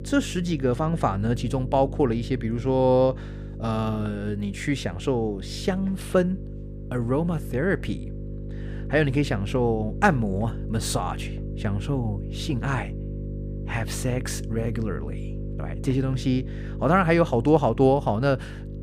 这十几个方法呢，其中包括了一些，比如说。呃，你去享受香氛 （aroma therapy），还有你可以享受按摩 （massage），享受性爱 （have sex regularly），对吧？Right, 这些东西，好，当然还有好多好多，好，那